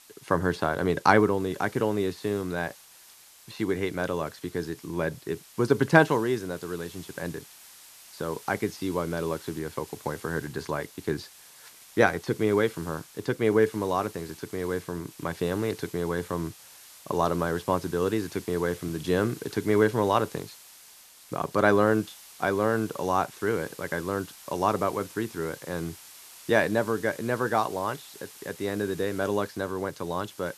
from her side. I mean, I would only I could only assume that she would hate Metalux because it led it was a potential reason that the relationship ended. So I could see why Metalux would be a focal point for her to dislike because yeah, it took me away from her. It took me away from a lot of things. It took me away from my family, it took me away from a lot of my responsibilities, it took me away from the gym. It took me away from a lot of things. Uh, but I learned, I learned a lot through it. Like I learned a lot about Web three through it, and yeah, it never got, it never got launched. at, at the end of the day, Metalux never went to launch. But